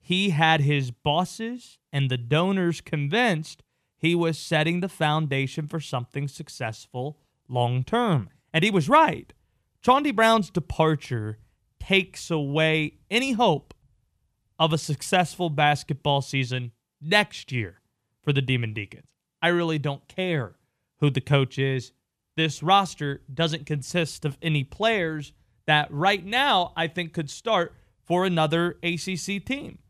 he had his bosses and the donors convinced he was setting the foundation for something successful long term. And he was right. Chandy Brown's departure. Takes away any hope of a successful basketball season next year for the Demon Deacons. I really don't care who the coach is. This roster doesn't consist of any players that right now I think could start for another ACC team.